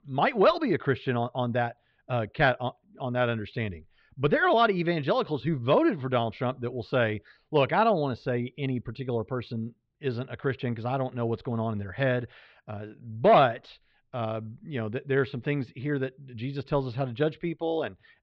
might well be a Christian on on that uh, cat on, on that understanding. But there are a lot of evangelicals who voted for Donald Trump that will say, "Look, I don't want to say any particular person isn't a Christian because I don't know what's going on in their head," uh, but uh, you know th- there are some things here that Jesus tells us how to judge people and